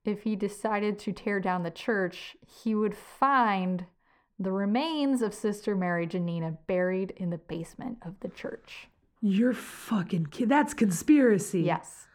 if he decided to tear down the church, he would find the remains of Sister Mary Janina buried in the basement of the church. You're fucking kid. That's conspiracy. Yes,